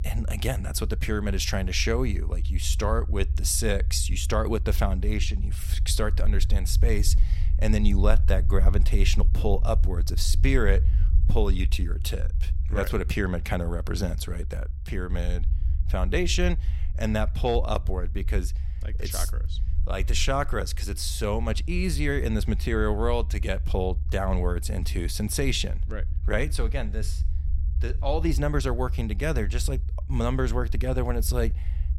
and again that's what the pyramid is trying to show you like you start with the six you start with the foundation you f- start to understand space and then you let that gravitational pull upwards of spirit pull you to your tip that's right. what a pyramid kind of represents right that pyramid Foundation and that pull upward because like the chakras, like the chakras, because it's so much easier in this material world to get pulled downwards into sensation, right? Right. So again, this, that all these numbers are working together, just like numbers work together when it's like